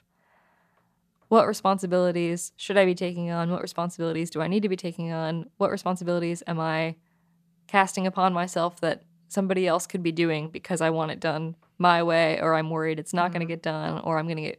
what responsibilities should i be taking on what responsibilities do i need to be taking on what responsibilities am i casting upon myself that somebody else could be doing because i want it done my way or i'm worried it's not mm-hmm. going to get done or i'm going to get